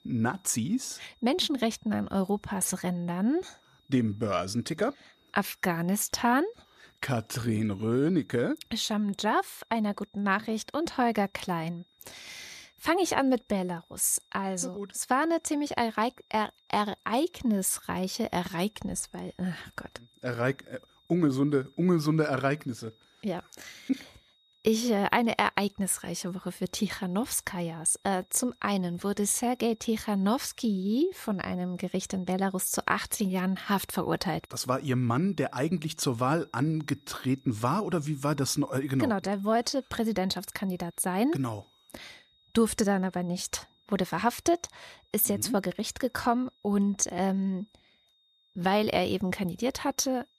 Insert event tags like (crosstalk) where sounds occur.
Nazis. Menschenrechten an Europas Rändern. Dem Börsenticker. Afghanistan. Katrin Rönicke. Shamjaf, einer guten Nachricht und Holger Klein. Fange ich an mit Belarus. Also, ja, es war eine ziemlich ereignisreiche Ereignis, weil oh Gott. Ereign, ungesunde, ungesunde Ereignisse. Ja. (laughs) ich eine ereignisreiche Woche für Tichanowskajas. Zum einen wurde Sergei Tichanowski von einem Gericht in Belarus zu 18 Jahren Haft verurteilt. Das war ihr Mann, der eigentlich zur Wahl angetreten war, oder wie war das genau? Genau, der wollte Präsidentschaftskandidat sein. Genau. Durfte dann aber nicht, wurde verhaftet, ist jetzt mhm. vor Gericht gekommen und ähm, weil er eben kandidiert hatte,